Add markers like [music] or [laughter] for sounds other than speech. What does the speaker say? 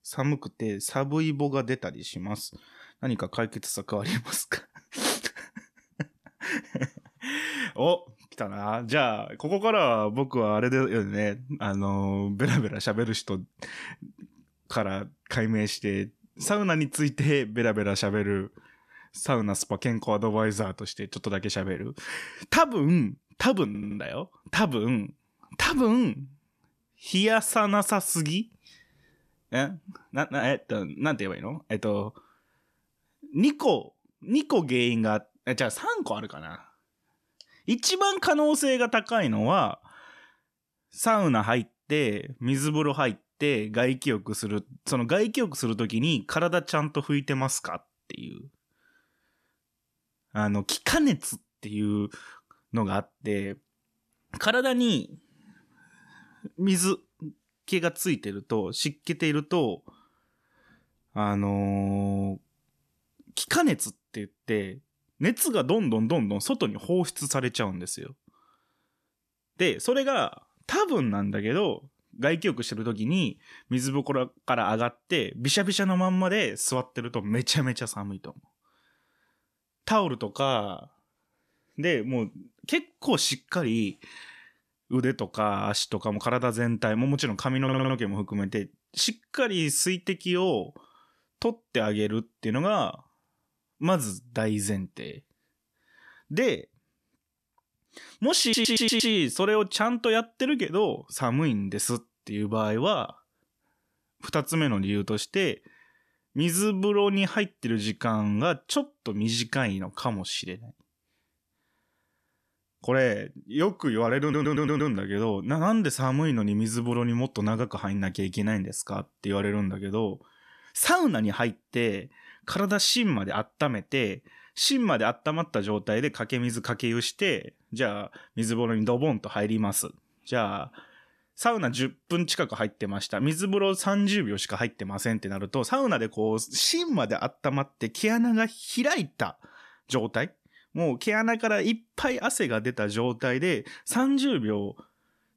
寒くて寒い棒が出たりします。何か解決策ありますか [laughs] お、来たな。じゃあ、ここからは僕はあれでね、あのー、ベラベラ喋る人から解明して、サウナについてベラベラ喋る、サウナスパ健康アドバイザーとしてちょっとだけ喋る。多分、多分だよ。多分、多分、冷やさなさすぎ。えな、な、えっと、なんて言えばいいのえっと、2個、2個原因があって、え、じゃあ3個あるかな。一番可能性が高いのは、サウナ入って、水風呂入って、外気浴する、その外気浴するときに体ちゃんと拭いてますかっていう。あの、気化熱っていうのがあって、体に水気がついてると、湿気ていると、あのー、気化熱って言って、熱がどんどんどんどん外に放出されちゃうんですよ。でそれが多分なんだけど外気浴してるときに水袋から上がってビシャビシャのまんまで座ってるとめちゃめちゃ寒いと思う。タオルとかでもう結構しっかり腕とか足とかも体全体ももちろん髪の毛も含めてしっかり水滴を取ってあげるっていうのがまず大前提。で、もしそれをちゃんとやってるけど寒いんですっていう場合は、二つ目の理由として、水風呂に入ってる時間がちょっと短いのかもしれない。これ、よく言われるんだけどな、なんで寒いのに水風呂にもっと長く入んなきゃいけないんですかって言われるんだけど、サウナに入って、体芯まで温めて、芯まで温まった状態でかけ水かけ湯して、じゃあ、水風呂にドボンと入ります。じゃあ、サウナ10分近く入ってました。水風呂30秒しか入ってませんってなると、サウナでこう、芯まで温まって毛穴が開いた状態。もう毛穴からいっぱい汗が出た状態で、30秒